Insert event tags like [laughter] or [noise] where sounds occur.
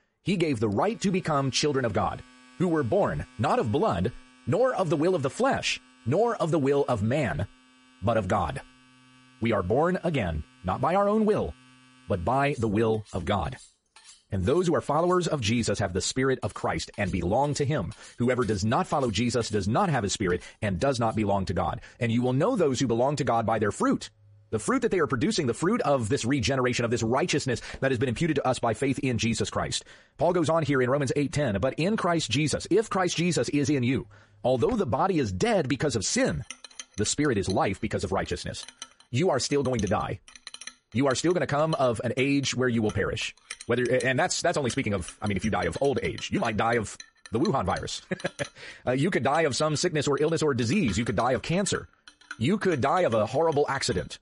he gave the right to become children of God, who were born not of blood, nor of the will of the flesh, nor of the will of man, but of God. We are born again, not by our own will, but by the will of God. And those who are followers of Jesus have the Spirit of Christ and belong to Him. Whoever does not follow Jesus does not have His Spirit and does not belong to God. And you will know those who belong to God by their fruit. The fruit that they are producing, the fruit of this regeneration, of this righteousness that has been imputed to us by faith in Jesus Christ. Paul goes on here in Romans 8:10. But in Christ Jesus, if Christ Jesus is in you, although the body is dead because of sin, the spirit is life because of righteousness. You are still going to die. You are still going to come of an age where you will perish whether and that's that's only speaking of i mean if you die of old age you might die of the wuhan virus [laughs] uh, you could die of some sickness or illness or disease you could die of cancer you could die of a horrible accident